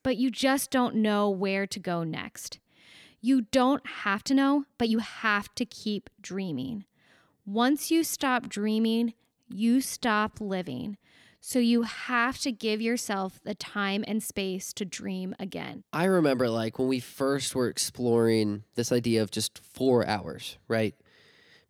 but you just don't know where to go next. You don't have to know, but you have to keep dreaming. Once you stop dreaming, you stop living. So you have to give yourself the time and space to dream again. I remember like when we first were exploring this idea of just four hours, right?